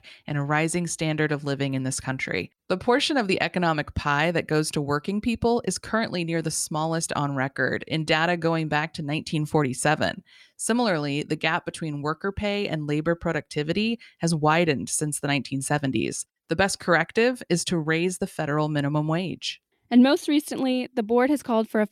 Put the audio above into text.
and a rising standard of living in this country. The portion of the economic pie that goes to working people is currently near the smallest on record, in data going back to 1947. Similarly, the gap between worker pay and labor productivity has widened since the 1970s. The best corrective is to raise the federal minimum wage. And most recently, the board has called for a